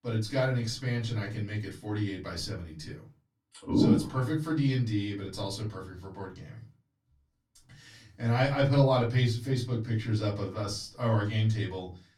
but it's got an expansion i can make it 48 by 72 Ooh. so it's perfect for d&d but it's also perfect for board gaming and I, I put a lot of facebook pictures up of us of our game table